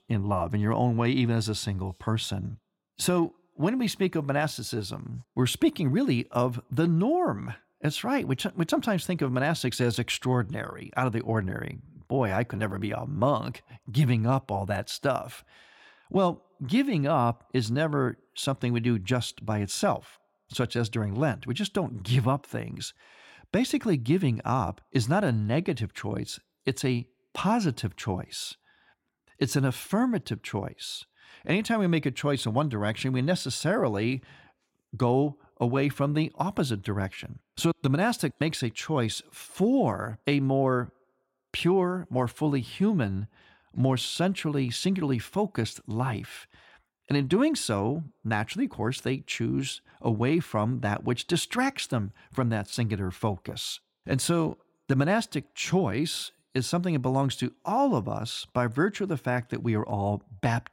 in love in your own way, even as a single person. So, when we speak of monasticism, we're speaking really of the norm. That's right. We, t- we sometimes think of monastics as extraordinary, out of the ordinary. Boy, I could never be a monk giving up all that stuff. Well, giving up is never something we do just by itself, such as during Lent. We just don't give up things. Basically, giving up is not a negative choice, it's a positive choice. It's an affirmative choice. Anytime we make a choice in one direction, we necessarily go away from the opposite direction. So the monastic makes a choice for a more pure, more fully human, more centrally, singularly focused life. And in doing so, naturally, of course, they choose away from that which distracts them from that singular focus. And so the monastic choice. Is something that belongs to all of us by virtue of the fact that we are all